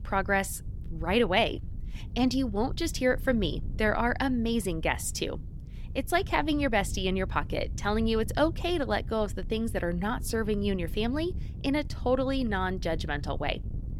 progress right away. And you won't just hear it from me, there are amazing guests too. It's like having your bestie in your pocket telling you it's okay to let go of the things that are not serving you and your family in a totally non judgmental way.